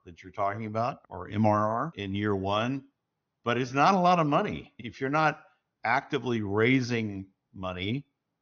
that you're talking about or MRR in year one. But it's not a lot of money. If you're not actively raising money